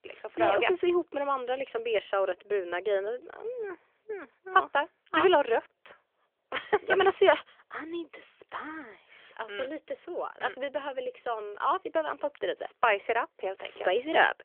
Liksom, för Nej, ögat. Och så det ihop med de andra liksom, beigea och rätt bruna grejerna... Mm. Mm. Ja. Fattar. Du vill ja. ha rött? Jag menar, så jag, i need the spice. Mm. Alltså lite så. Mm. Att vi behöver liksom... Ja, vi behöver ampa upp det lite. Spice it up, helt spice enkelt. It up. Uh,